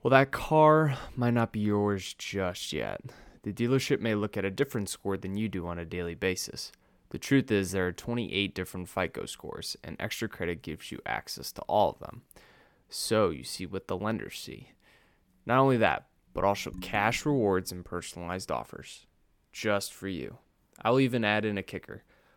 Well, that car might not be yours just yet. The dealership may look at a different score than you do on a daily basis. The truth is, there are 28 different FICO scores, and Extra Credit gives you access to all of them. So you see what the lenders see. Not only that, but also cash rewards and personalized offers just for you. I'll even add in a kicker